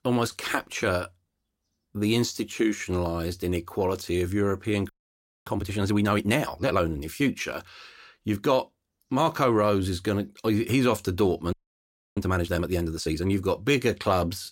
Almost capture the institutionalized inequality of European competition as we know it now, let alone in the future. You've got Marco Rose is gonna he's off to Dortmund to manage them at the end of the season. You've got bigger clubs,